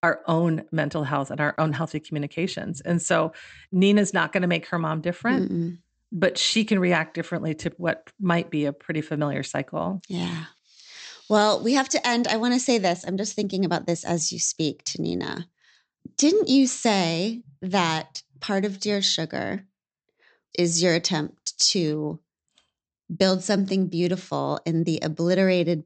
our own mental health and our own healthy communications. And so Nina's not going to make her mom different. Mm-mm but she can react differently to what might be a pretty familiar cycle yeah well we have to end i want to say this i'm just thinking about this as you speak to nina didn't you say that part of dear sugar is your attempt to build something beautiful in the obliterated